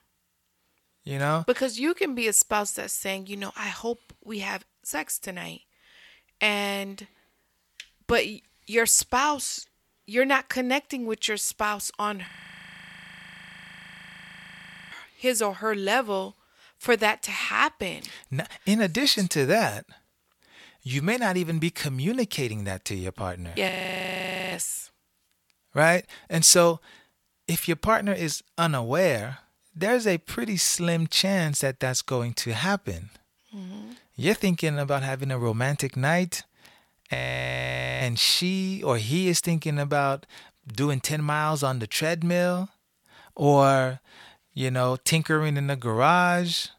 you know, because you can be a spouse that's saying, you know, I hope we have. Sex tonight. And, but your spouse, you're not connecting with your spouse on his or her level for that to happen. Now, in addition to that, you may not even be communicating that to your partner. Yes. Right? And so, if your partner is unaware, there's a pretty slim chance that that's going to happen. Mm-hmm. You're thinking about having a romantic night. And she or he is thinking about doing 10 miles on the treadmill or, you know, tinkering in the garage.